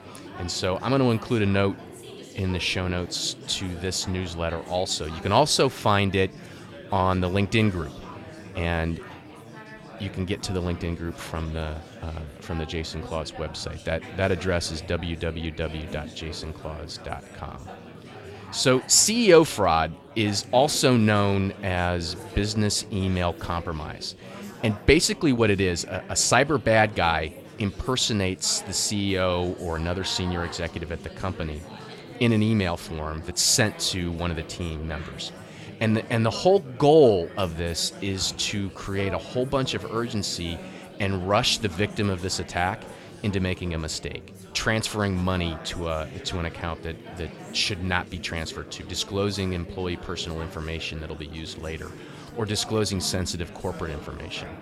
and so i'm going to include a note in the show notes to this newsletter also you can also find it on the linkedin group and you can get to the linkedin group from the uh, from the jason Claus website that that address is www.jasonclaus.com. So CEO fraud is also known as business email compromise. And basically what it is, a, a cyber bad guy impersonates the CEO or another senior executive at the company in an email form that's sent to one of the team members. And the, and the whole goal of this is to create a whole bunch of urgency and rush the victim of this attack into making a mistake, transferring money to a to an account that, that should not be transferred to disclosing employee personal information that'll be used later, or disclosing sensitive corporate information.